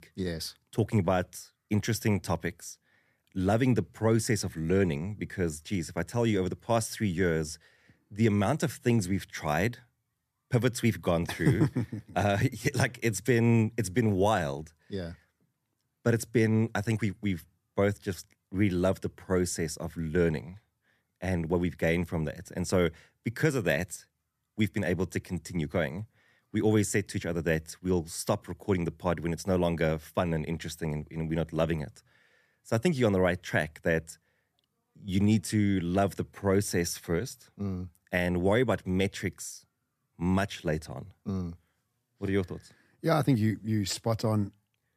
yes, talking about interesting topics, loving the process of learning, because geez, if I tell you over the past three years, the amount of things we've tried, Pivots we've gone through, uh, like it's been it's been wild. Yeah, but it's been I think we have both just really loved the process of learning and what we've gained from that. And so because of that, we've been able to continue going. We always said to each other that we'll stop recording the pod when it's no longer fun and interesting and, and we're not loving it. So I think you're on the right track that you need to love the process first mm. and worry about metrics. Much later on, mm. what are your thoughts? Yeah, I think you you spot on.